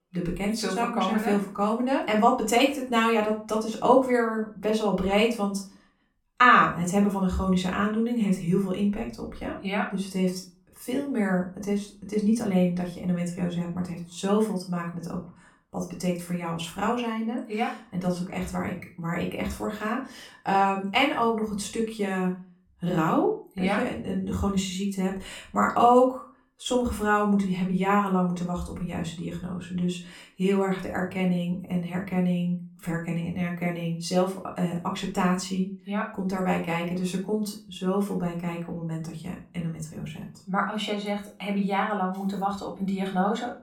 de bekendste zakken. Er zijn veel voorkomende. En wat betekent het nou? Ja, dat, dat is ook weer best wel breed. Want a, het hebben van een chronische aandoening heeft heel veel impact op je. Ja. Dus het heeft veel meer. Het, heeft, het is niet alleen dat je endometriose hebt, maar het heeft zoveel te maken met ook. Wat het betekent voor jou, als vrouw? Zijnde. Ja. En dat is ook echt waar ik, waar ik echt voor ga. Um, en ook nog het stukje rouw, dat ja. je een chronische ziekte hebt. Maar ook sommige vrouwen moeten, hebben jarenlang moeten wachten op een juiste diagnose. Dus heel erg de erkenning en herkenning, of herkenning en herkenning. Zelfacceptatie uh, ja. komt daarbij kijken. Dus er komt zoveel bij kijken op het moment dat je endometriose hebt. Maar als jij zegt: hebben jarenlang moeten wachten op een diagnose.